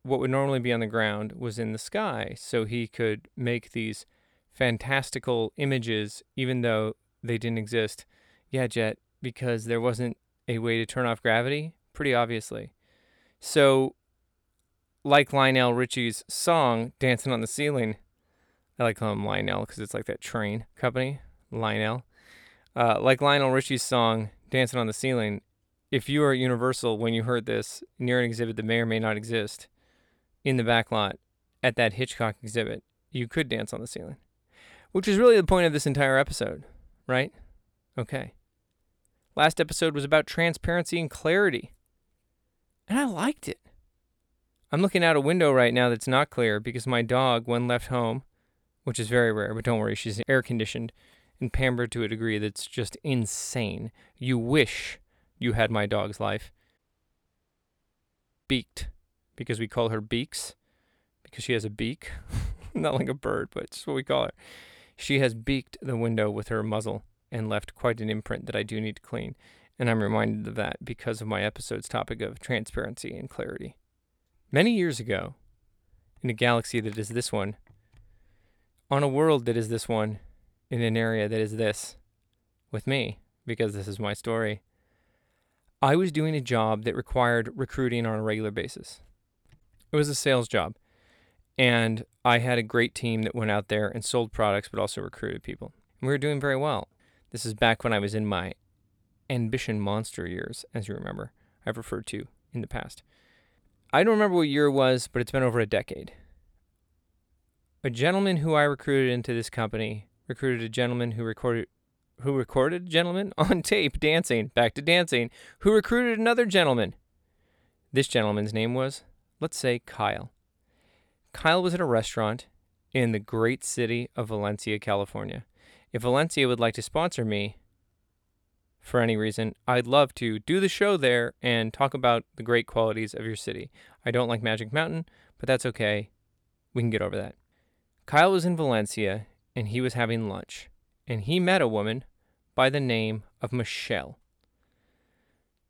what would normally be on the ground, was in the sky, so he could make these fantastical images, even though they didn't exist. Yeah, Jet, because there wasn't a way to turn off gravity, pretty obviously. So, like Lionel Richie's song, Dancing on the Ceiling, I like calling him Lionel because it's like that train company, Lionel. Uh, like Lionel Richie's song, Dancing on the Ceiling. If you are Universal, when you heard this near an exhibit that may or may not exist in the back lot at that Hitchcock exhibit, you could dance on the ceiling, which is really the point of this entire episode, right? Okay. Last episode was about transparency and clarity, and I liked it. I'm looking out a window right now that's not clear because my dog, when left home, which is very rare, but don't worry, she's air conditioned and pampered to a degree that's just insane. You wish you had my dog's life beaked because we call her beaks because she has a beak not like a bird but it's what we call her she has beaked the window with her muzzle and left quite an imprint that i do need to clean and i'm reminded of that because of my episode's topic of transparency and clarity. many years ago in a galaxy that is this one on a world that is this one in an area that is this with me because this is my story i was doing a job that required recruiting on a regular basis it was a sales job and i had a great team that went out there and sold products but also recruited people and we were doing very well this is back when i was in my ambition monster years as you remember i have referred to in the past i don't remember what year it was but it's been over a decade a gentleman who i recruited into this company recruited a gentleman who recruited. Who recorded a gentleman on tape dancing? Back to dancing. Who recruited another gentleman? This gentleman's name was let's say Kyle. Kyle was at a restaurant in the great city of Valencia, California. If Valencia would like to sponsor me for any reason, I'd love to do the show there and talk about the great qualities of your city. I don't like Magic Mountain, but that's okay. We can get over that. Kyle was in Valencia and he was having lunch. And he met a woman by the name of Michelle.